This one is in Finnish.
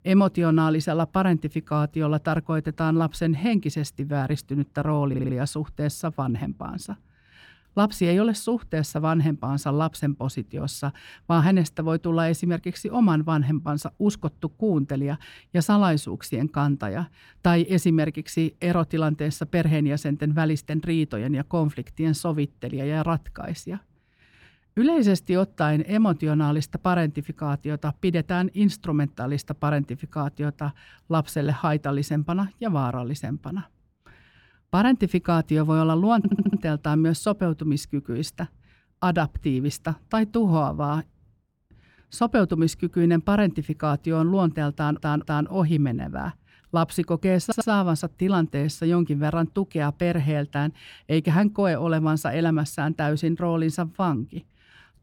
Emotionaalisella parentifikaatiolla tarkoitetaan lapsen henkisesti vääristynyttä roolia suhteessa vanhempaansa. Lapsi ei ole suhteessa vanhempaansa lapsen positiossa, vaan hänestä voi tulla esimerkiksi oman vanhempansa uskottu kuuntelija ja salaisuuksien kantaja, tai esimerkiksi erotilanteessa perheenjäsenten välisten riitojen ja konfliktien sovittelija ja ratkaisija. Yleisesti ottaen emotionaalista parentifikaatiota pidetään instrumentaalista parentifikaatiota lapselle haitallisempana ja vaarallisempana. Parentifikaatio voi olla luonteeltaan myös sopeutumiskykyistä, adaptiivista tai tuhoavaa. Sopeutumiskykyinen parentifikaatio on luonteeltaan ohimenevää. Lapsi kokee saavansa tilanteessa jonkin verran tukea perheeltään, eikä hän koe olevansa elämässään täysin roolinsa vanki.